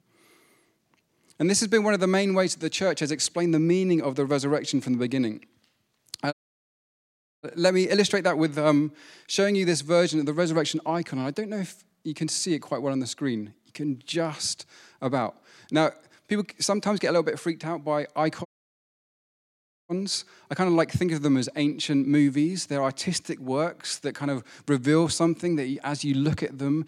and this has been one of the main ways that the church has explained the meaning of the resurrection from the beginning. Uh, let me illustrate that with um, showing you this version of the resurrection icon i don 't know if you can see it quite well on the screen; you can just about now people sometimes get a little bit freaked out by icons i kind of like think of them as ancient movies they're artistic works that kind of reveal something that as you look at them